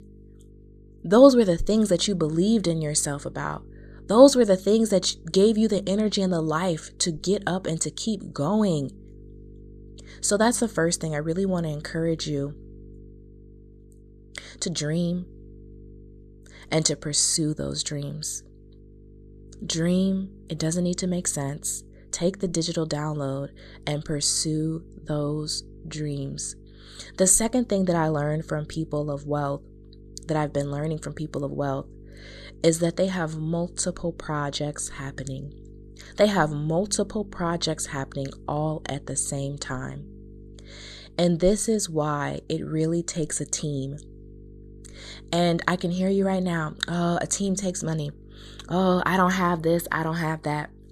Those were the things that you believed in yourself about. Those were the things that gave you the energy and the life to get up and to keep going. So that's the first thing I really want to encourage you to dream. And to pursue those dreams. Dream, it doesn't need to make sense. Take the digital download and pursue those dreams. The second thing that I learned from people of wealth, that I've been learning from people of wealth, is that they have multiple projects happening. They have multiple projects happening all at the same time. And this is why it really takes a team. And I can hear you right now. Oh, a team takes money. Oh, I don't have this. I don't have that.